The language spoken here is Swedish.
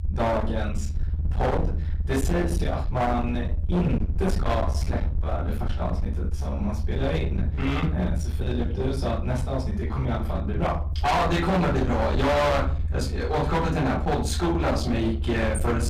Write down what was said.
dagens podd. Det sägs ju att man inte ska släppa det första avsnittet som man spelar in. Mm. Så Filip, du sa att nästa avsnitt det kommer i alla fall bli bra. Ja, det kommer bli bra. Jag, jag återkopplade till den här poddskolan som jag gick före